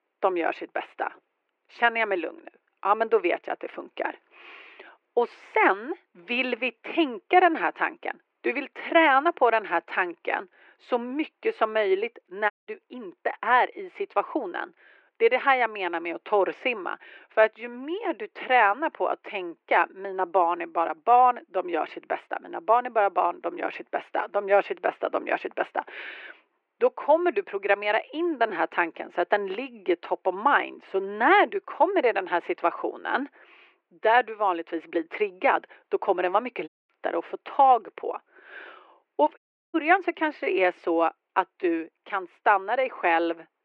de gör sitt bästa. Känner jag mig lugn nu, ja, men då vet jag att det funkar. Och sen vill vi tänka den här tanken. Du vill träna på den här tanken så mycket som möjligt när du inte är i situationen. Det är det här jag menar med att torrsimma. För att ju mer du tränar på att tänka, mina barn är bara barn, de gör sitt bästa, mina barn är bara barn, de gör sitt bästa, de gör sitt bästa, de gör sitt bästa. Då kommer du programmera in den här tanken så att den ligger top of mind. Så när du kommer i den här situationen där du vanligtvis blir triggad, då kommer det vara mycket lättare att få tag på. Och början så kanske det är så att du kan stanna dig själv